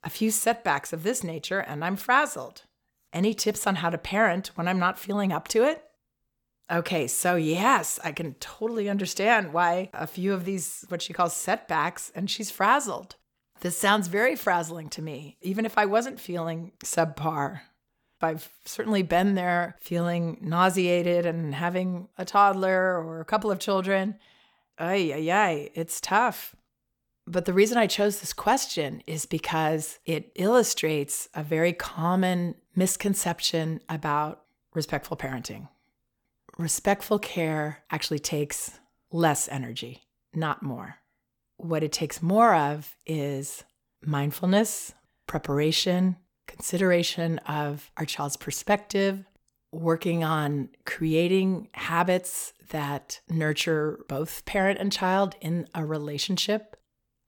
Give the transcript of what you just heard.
a few setbacks of this nature and i'm frazzled any tips on how to parent when i'm not feeling up to it Okay, so yes, I can totally understand why a few of these what she calls setbacks and she's frazzled. This sounds very frazzling to me, even if I wasn't feeling subpar. I've certainly been there feeling nauseated and having a toddler or a couple of children. ay, it's tough. But the reason I chose this question is because it illustrates a very common misconception about respectful parenting. Respectful care actually takes less energy, not more. What it takes more of is mindfulness, preparation, consideration of our child's perspective, working on creating habits that nurture both parent and child in a relationship,